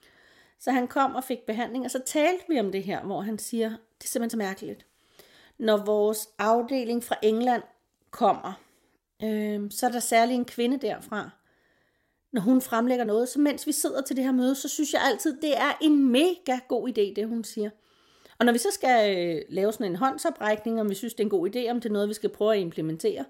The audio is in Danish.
Så han kom og fik behandling, og så talte vi om det her, hvor han siger, at det er simpelthen så mærkeligt, når vores afdeling fra England kommer, øh, så er der særlig en kvinde derfra, når hun fremlægger noget, så mens vi sidder til det her møde, så synes jeg altid, at det er en mega god idé, det hun siger. Og når vi så skal lave sådan en håndsoprækning, om vi synes, det er en god idé, om det er noget, vi skal prøve at implementere,